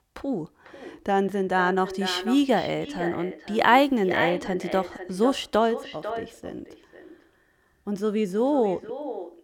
puh. Dann sind da noch die Schwiegereltern und die eigenen Eltern, die doch so stolz auf dich sind. Und sowieso,